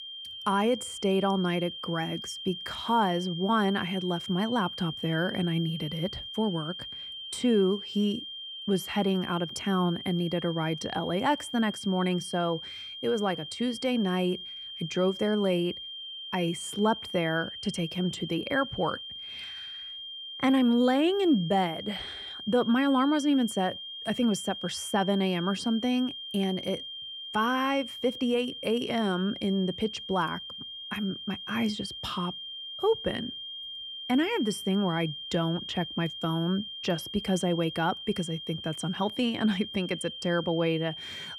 I had stayed all night at Greg's because one, I had left my laptop there and I needed it for work. Two, he was heading out of town and needed a ride to LAX the next morning. So it was like a Tuesday night. I drove there late. I slept there to take him to the airport. And I'm laying in bed. The, my alarm wasn't even set, I think it was set for 7 a.m. or something. And it, 558 a.m in the pitch black I'm, my eyes just pop open and i have this thing where i don't check my phone just because i wake up because i think that's unhealthy and i think it's a terrible way to